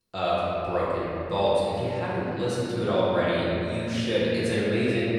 of Broken Bulbs. If you haven't listened to it already, you should. It's an amazing